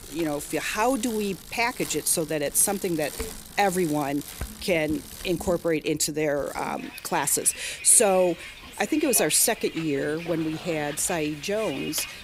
you know field? How do we package it so that it's something that everyone can incorporate into their um, classes? So I think it was our second year when we had Saeed Jones